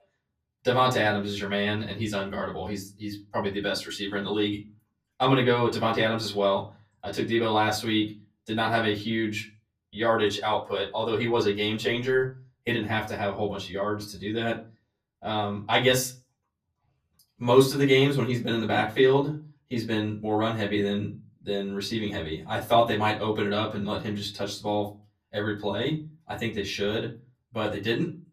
Devontae Adams is your man, and he's unguardable. He's he's probably the best receiver in the league. I'm going to go with Devonte Adams as well. I took Debo last week, did not have a huge yardage output, although he was a game changer. He didn't have to have a whole bunch of yards to do that. Um, I guess most of the games when he's been in the backfield, he's been more run heavy than than receiving heavy. I thought they might open it up and let him just touch the ball every play. I think they should, but they didn't.